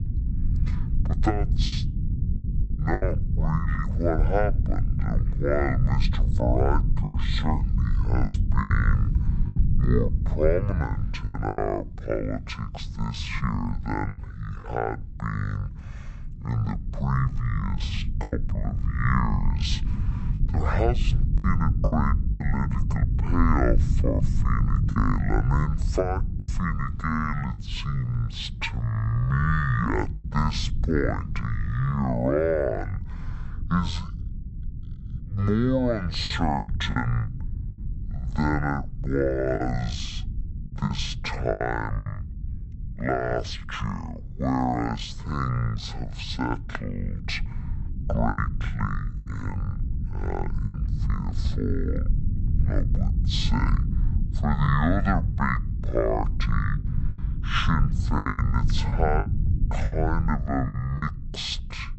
But that's not really what happened, and while Mr. Varadkar certainly has been. More prominent in our politics this year than he had been in the previous couple of years. There hasn't been a great political payoff for Fine Gael. And in fact, Fine Gael, it seems to me, at this point, a year on, is more uncertain than it was this time last year, whereas things have settled greatly in, uh, in Fianna Fáil, I would say. For the other big party, Sinn Fein, it's had kind of a mixed